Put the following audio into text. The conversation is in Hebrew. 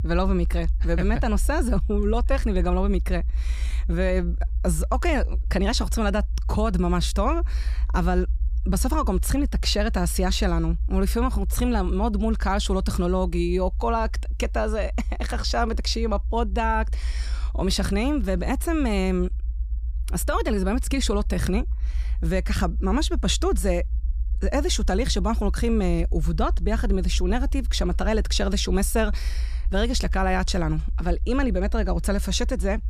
ולא במקרה. ובאמת הנושא הזה הוא לא טכני וגם לא במקרה. אז אוקיי, כנראה שאנחנו צריכים לדעת קוד ממש טוב, אבל... בסוף אנחנו צריכים לתקשר את העשייה שלנו, אבל לפעמים אנחנו צריכים לעמוד מול קהל שהוא לא טכנולוגי, או כל הקטע הזה, איך עכשיו מתקשים עם הפרודקט, או משכנעים, ובעצם הסטורי דיוני זה באמת כאילו שהוא לא טכני, וככה, ממש בפשטות, זה, זה איזשהו תהליך שבו אנחנו לוקחים עובדות ביחד עם איזשהו נרטיב, כשהמטרה היא לתקשר איזשהו מסר. ברגע של הקהל היד שלנו, אבל אם אני באמת רגע רוצה לפשט את זה,